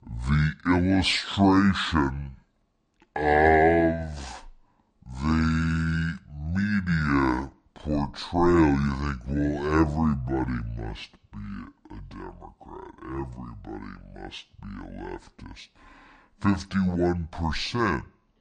the illustration of. The media portrayal, you think, well, everybody must be a Democrat. Everybody must be a leftist.